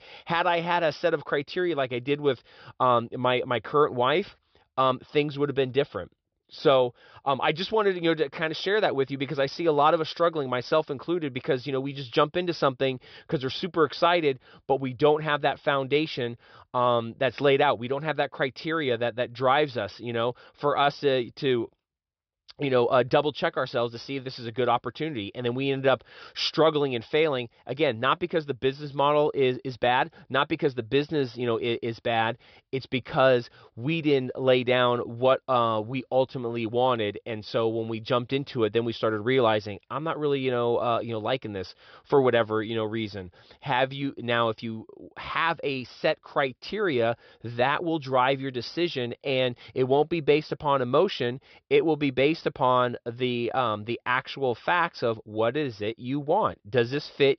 Had I had a set of criteria like I did with um, my, my current wife, um, things would have been different. So um I just wanted you know to kind of share that with you because I see a lot of us struggling myself included because you know we just jump into something cuz we're super excited but we don't have that foundation um that's laid out we don't have that criteria that that drives us you know for us to, to you know, uh, double check ourselves to see if this is a good opportunity. And then we ended up struggling and failing. Again, not because the business model is, is bad, not because the business, you know, is, is bad. It's because we didn't lay down what uh, we ultimately wanted. And so when we jumped into it, then we started realizing, I'm not really, you know, uh, you know, liking this for whatever, you know, reason. Have you now, if you have a set criteria that will drive your decision and it won't be based upon emotion, it will be based. Upon the um, the actual facts of what is it you want? Does this fit